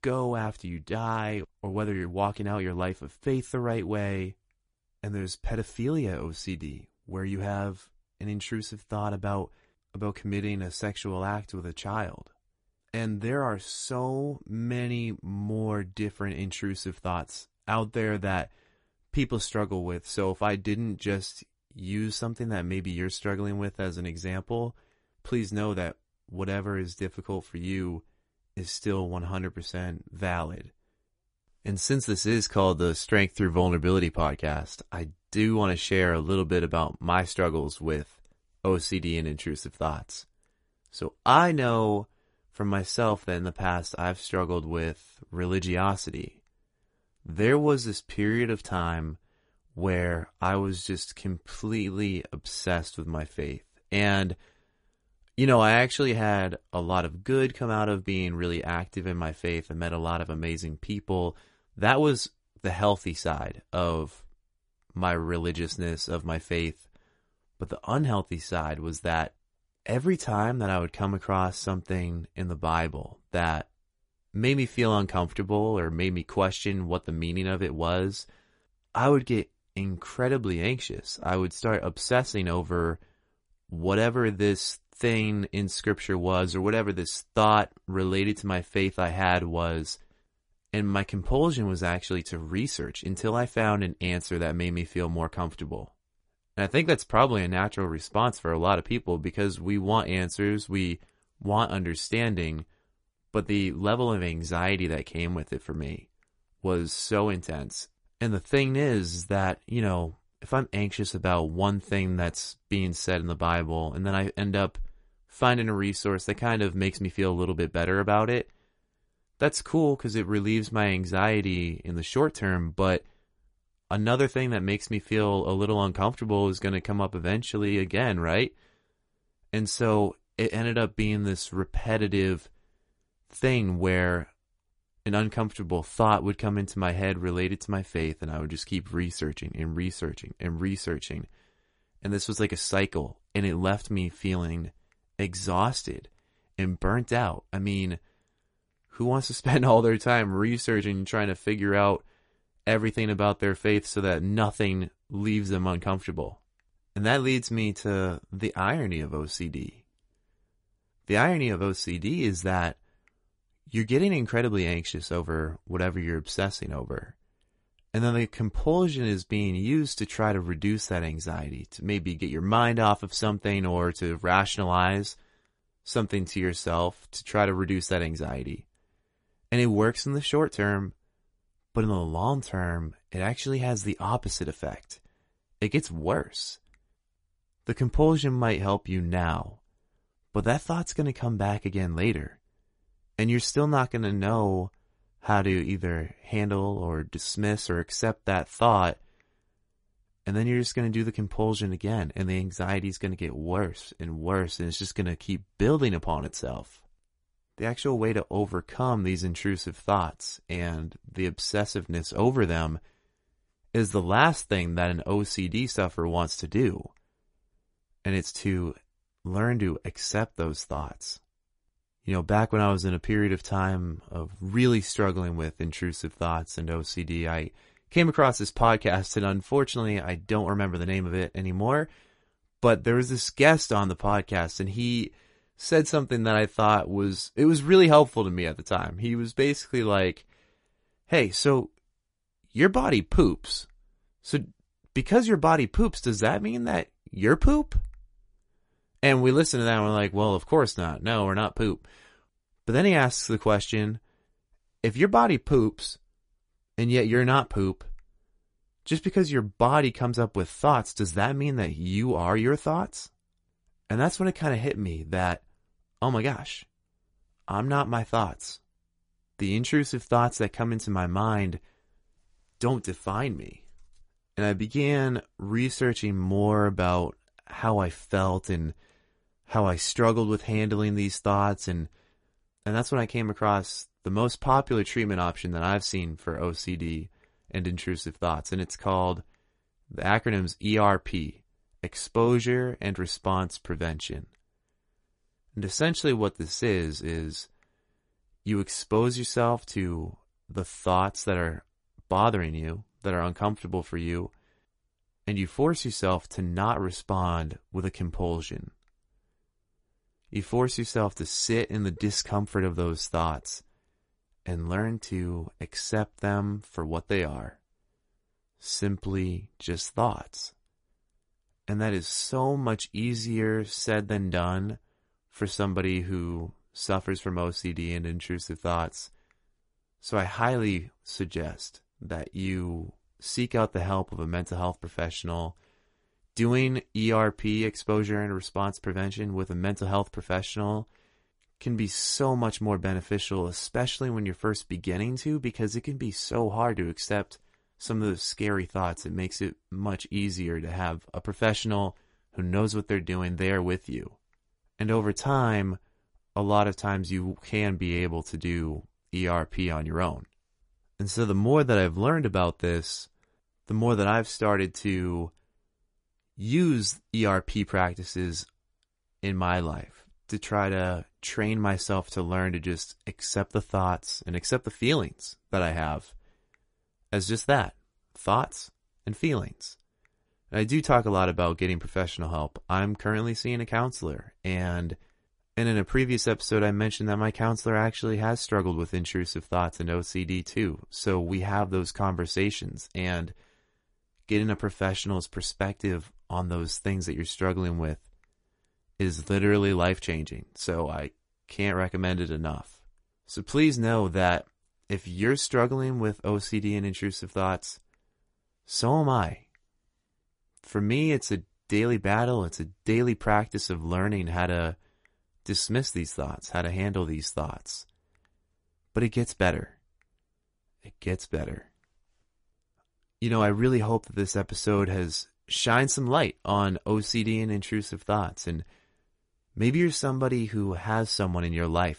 go after you die or whether you're walking out your life of faith the right way and there's pedophilia ocd where you have an intrusive thought about about committing a sexual act with a child and there are so many more different intrusive thoughts out there that people struggle with. So, if I didn't just use something that maybe you're struggling with as an example, please know that whatever is difficult for you is still 100% valid. And since this is called the Strength Through Vulnerability podcast, I do want to share a little bit about my struggles with OCD and intrusive thoughts. So, I know from myself that in the past i've struggled with religiosity there was this period of time where i was just completely obsessed with my faith and you know i actually had a lot of good come out of being really active in my faith i met a lot of amazing people that was the healthy side of my religiousness of my faith but the unhealthy side was that Every time that I would come across something in the Bible that made me feel uncomfortable or made me question what the meaning of it was, I would get incredibly anxious. I would start obsessing over whatever this thing in scripture was or whatever this thought related to my faith I had was. And my compulsion was actually to research until I found an answer that made me feel more comfortable. And I think that's probably a natural response for a lot of people because we want answers, we want understanding, but the level of anxiety that came with it for me was so intense. And the thing is that, you know, if I'm anxious about one thing that's being said in the Bible and then I end up finding a resource that kind of makes me feel a little bit better about it, that's cool cuz it relieves my anxiety in the short term, but Another thing that makes me feel a little uncomfortable is going to come up eventually again, right? And so it ended up being this repetitive thing where an uncomfortable thought would come into my head related to my faith, and I would just keep researching and researching and researching. And this was like a cycle, and it left me feeling exhausted and burnt out. I mean, who wants to spend all their time researching and trying to figure out? Everything about their faith so that nothing leaves them uncomfortable. And that leads me to the irony of OCD. The irony of OCD is that you're getting incredibly anxious over whatever you're obsessing over. And then the compulsion is being used to try to reduce that anxiety, to maybe get your mind off of something or to rationalize something to yourself to try to reduce that anxiety. And it works in the short term but in the long term it actually has the opposite effect it gets worse the compulsion might help you now but that thought's going to come back again later and you're still not going to know how to either handle or dismiss or accept that thought and then you're just going to do the compulsion again and the anxiety's going to get worse and worse and it's just going to keep building upon itself the actual way to overcome these intrusive thoughts and the obsessiveness over them is the last thing that an OCD sufferer wants to do. And it's to learn to accept those thoughts. You know, back when I was in a period of time of really struggling with intrusive thoughts and OCD, I came across this podcast, and unfortunately, I don't remember the name of it anymore. But there was this guest on the podcast, and he said something that I thought was it was really helpful to me at the time. He was basically like, Hey, so your body poops. So because your body poops, does that mean that you're poop? And we listened to that and we're like, well of course not. No, we're not poop. But then he asks the question, If your body poops and yet you're not poop, just because your body comes up with thoughts, does that mean that you are your thoughts? And that's when it kinda hit me that Oh my gosh, I'm not my thoughts. The intrusive thoughts that come into my mind don't define me. And I began researching more about how I felt and how I struggled with handling these thoughts. and, and that's when I came across the most popular treatment option that I've seen for OCD and intrusive thoughts and it's called the acronyms ERP: Exposure and Response Prevention. And essentially, what this is, is you expose yourself to the thoughts that are bothering you, that are uncomfortable for you, and you force yourself to not respond with a compulsion. You force yourself to sit in the discomfort of those thoughts and learn to accept them for what they are simply just thoughts. And that is so much easier said than done. For somebody who suffers from OCD and intrusive thoughts. So, I highly suggest that you seek out the help of a mental health professional. Doing ERP, exposure and response prevention, with a mental health professional can be so much more beneficial, especially when you're first beginning to, because it can be so hard to accept some of those scary thoughts. It makes it much easier to have a professional who knows what they're doing there with you. And over time, a lot of times you can be able to do ERP on your own. And so, the more that I've learned about this, the more that I've started to use ERP practices in my life to try to train myself to learn to just accept the thoughts and accept the feelings that I have as just that thoughts and feelings. I do talk a lot about getting professional help. I'm currently seeing a counselor. And, and in a previous episode, I mentioned that my counselor actually has struggled with intrusive thoughts and OCD too. So we have those conversations, and getting a professional's perspective on those things that you're struggling with is literally life changing. So I can't recommend it enough. So please know that if you're struggling with OCD and intrusive thoughts, so am I. For me, it's a daily battle. It's a daily practice of learning how to dismiss these thoughts, how to handle these thoughts. But it gets better. It gets better. You know, I really hope that this episode has shined some light on OCD and intrusive thoughts. And maybe you're somebody who has someone in your